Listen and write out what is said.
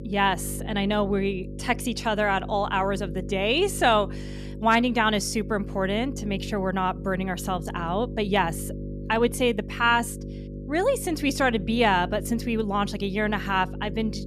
yes. And I know we text each other at all hours of the day. So, winding down is super important to make sure we're not burning ourselves out. But, yes, I would say the past, Really, since we started Bia, but since we launched like a year and a half, I've been